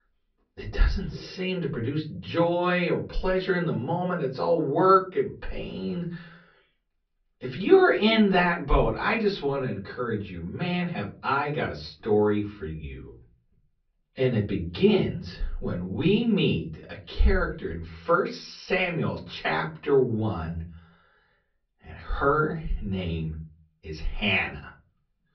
it doesn't seem to produce joy or pleasure in the moment. It's all work and pain. If you're in that boat, I just want to encourage you. Man, have I got a story for you. And it begins when we meet a character in 1 Samuel chapter 1. And her name is Hannah.